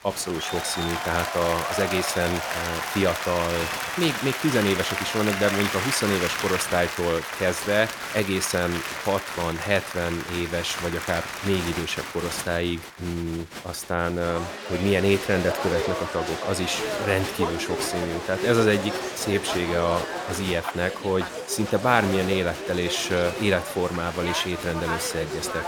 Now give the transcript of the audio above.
abszolút sokszínű, ok tehát az egészen fiatal, még, még tizenévesek is vannak, de mondjuk a 20 éves korosztálytól kezdve egészen 60-70 éves, vagy akár még idősebb korosztályig, aztán, hogy milyen étrendet követnek a tagok, az is rendkívül sokszínű, ok tehát ez az egyik szépsége az IF-nek, hogy szinte bármilyen élettel és életformával és étrenddel